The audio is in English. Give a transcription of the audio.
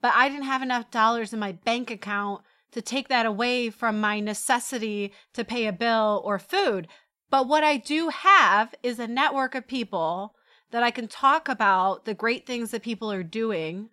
but i didn't have enough dollars in my bank account to take that away from my necessity to pay a bill or food but what i do have is a network of people that i can talk about the great things that people are doing